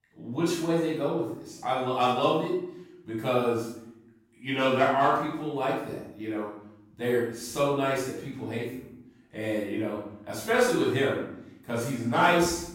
which way they go with this. I lo- I love it because, you know, there are people like that. You know, they're so nice that people hate them, and you know, especially with him because he's nice,